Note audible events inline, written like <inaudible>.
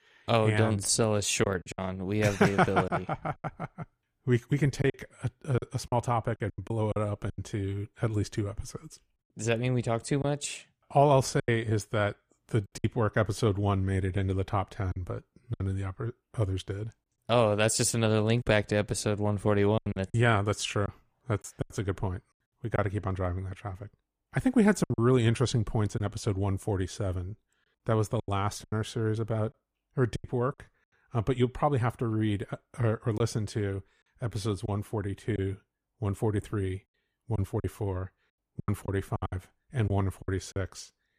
Oh, and don't sell us short, John. We have the ability. <laughs> we, we can take a, a, a small topic and blow it up into at least two episodes. Does that mean we talk too much? All I'll say is that the deep work episode one made it into the top ten, but none of the upper, others did. Oh, that's just another link back to episode one forty one. yeah, that's true. That's that's a good point. We got to keep on driving that traffic. I think we had some really interesting points in episode one forty seven. That was the last in our series about. Or deep work, uh, but you'll probably have to read or, or listen to episodes 142, 143, 144, 145, and 146